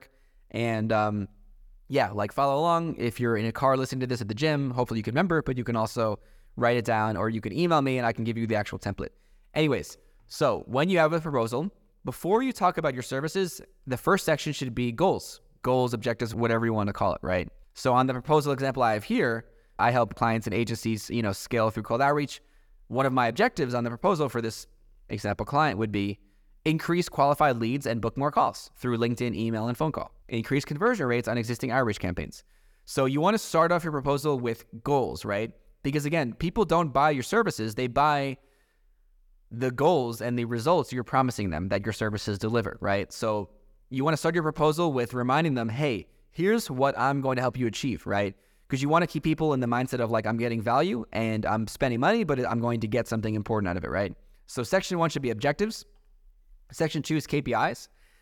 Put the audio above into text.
and um, yeah like follow along if you're in a car listening to this at the gym hopefully you can remember but you can also write it down or you can email me and i can give you the actual template anyways so when you have a proposal before you talk about your services the first section should be goals Goals, objectives, whatever you want to call it, right? So on the proposal example I have here, I help clients and agencies, you know, scale through cold outreach. One of my objectives on the proposal for this example client would be increase qualified leads and book more calls through LinkedIn, email, and phone call. Increase conversion rates on existing outreach campaigns. So you want to start off your proposal with goals, right? Because again, people don't buy your services; they buy the goals and the results you're promising them that your services deliver, right? So. You wanna start your proposal with reminding them, hey, here's what I'm going to help you achieve, right? Because you wanna keep people in the mindset of like, I'm getting value and I'm spending money, but I'm going to get something important out of it, right? So, section one should be objectives. Section two is KPIs.